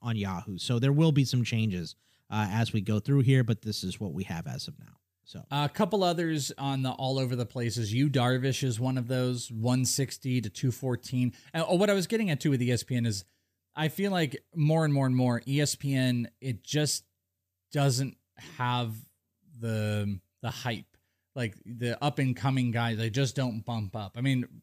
on Yahoo. So there will be some changes. Uh, as we go through here, but this is what we have as of now. So uh, a couple others on the all over the places. You Darvish is one of those one hundred and sixty to two fourteen. Uh, what I was getting at too with ESPN is, I feel like more and more and more ESPN. It just doesn't have the the hype. Like the up and coming guys, they just don't bump up. I mean,